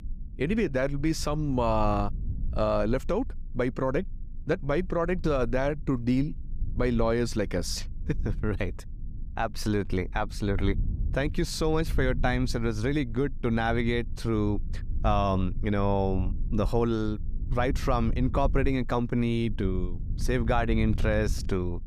Anyway, there'll be some uh, uh, left out byproduct, that byproduct are there to deal by lawyers like us. right. Absolutely, absolutely. Thank you so much for your time. So it was really good to navigate through um you know the whole right from incorporating a company to safeguarding interests to